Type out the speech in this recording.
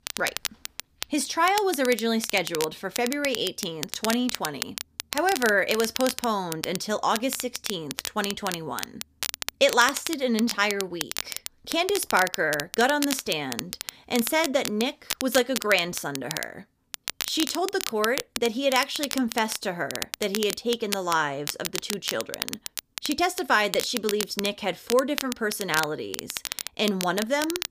Right. His trial was originally scheduled for February 18th, 2020. However, it was postponed until August 16th, 2021. It lasted an entire week. Candace Barker got on the stand and said that Nick was like a grandson to her. She told the court that he had actually confessed to her that he had taken the lives of the two children. She testified that she believed Nick had four different personalities, and one of them